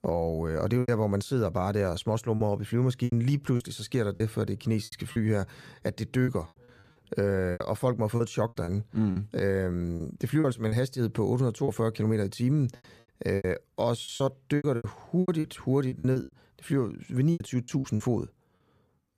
Og, og det er jo der, hvor man sidder bare der og småslummer op i flyvemaskinen. Lige pludselig, så sker der det for det kinesiske fly her, at det dykker. Øh, og folk må have fået et chok derinde. Mm. Øh, det flyver altså med en hastighed på 842 km i timen. Øh, og så dykker det hurtigt, hurtigt ned. Det flyver ved 29.000 fod. Øh,